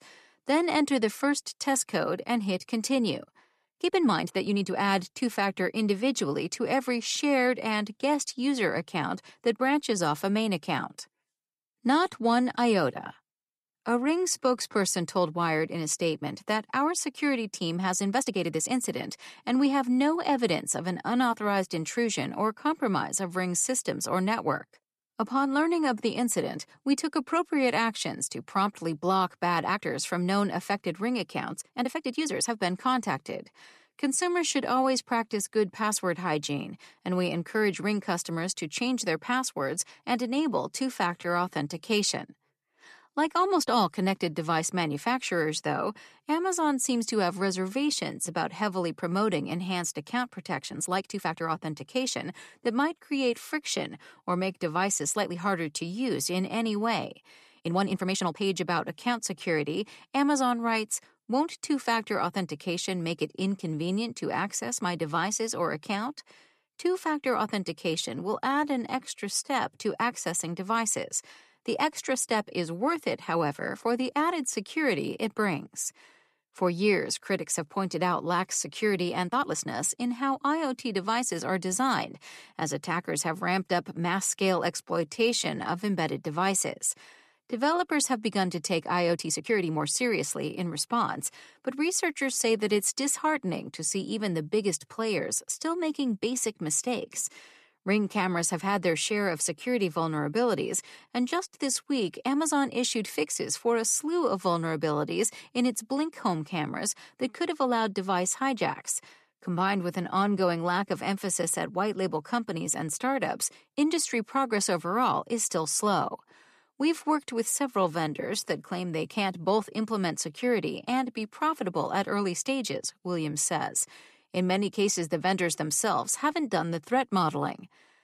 Then enter the first test code and hit Continue. Keep in mind that you need to add two-factor individually to every shared and guest user account that branches off a main account. Not one iota. A Ring spokesperson told Wired in a statement that our security team has investigated this incident and we have no evidence of an unauthorized intrusion or compromise of Ring's systems or network. Upon learning of the incident, we took appropriate actions to promptly block bad actors from known affected Ring accounts and affected users have been contacted. Consumers should always practice good password hygiene and we encourage Ring customers to change their passwords and enable two-factor authentication. Like almost all connected device manufacturers, though, Amazon seems to have reservations about heavily promoting enhanced account protections like two factor authentication that might create friction or make devices slightly harder to use in any way. In one informational page about account security, Amazon writes Won't two factor authentication make it inconvenient to access my devices or account? Two factor authentication will add an extra step to accessing devices. The extra step is worth it, however, for the added security it brings. For years, critics have pointed out lax security and thoughtlessness in how IoT devices are designed, as attackers have ramped up mass scale exploitation of embedded devices. Developers have begun to take IoT security more seriously in response, but researchers say that it's disheartening to see even the biggest players still making basic mistakes. Ring cameras have had their share of security vulnerabilities, and just this week, Amazon issued fixes for a slew of vulnerabilities in its Blink Home cameras that could have allowed device hijacks. Combined with an ongoing lack of emphasis at white label companies and startups, industry progress overall is still slow. We've worked with several vendors that claim they can't both implement security and be profitable at early stages, Williams says. In many cases, the vendors themselves haven't done the threat modeling.